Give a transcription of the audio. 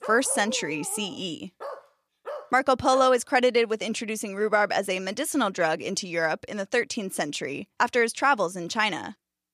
1st century CE. Marco Polo is credited with introducing rhubarb as a medicinal drug into Europe in the 13th century after his travels in China.